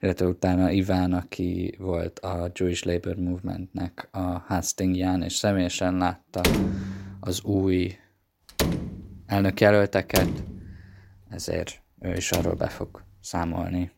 illetve utána Iván, aki volt a Jewish Labour Movementnek a hastingján, és személyesen látta az új elnökjelölteket, ezért ő is arról be fog számolni.